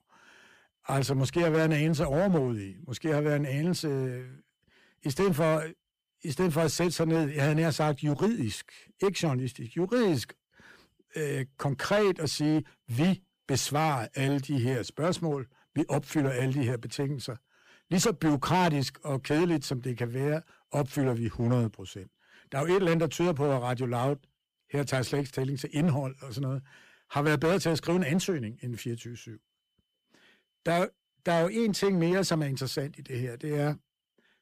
altså måske har været en anelse overmodig, måske har været en anelse, øh, i stedet for i stedet for at sætte sig ned, jeg havde nær sagt juridisk, ikke journalistisk, juridisk, øh, konkret at sige, vi besvarer alle de her spørgsmål, vi opfylder alle de her betingelser. Lige så byråkratisk og kedeligt, som det kan være, opfylder vi 100%. Der er jo et eller andet, der tyder på, at Radio Loud, her tager jeg slet til indhold og sådan noget, har været bedre til at skrive en ansøgning end 24 der, der, er jo en ting mere, som er interessant i det her, det er,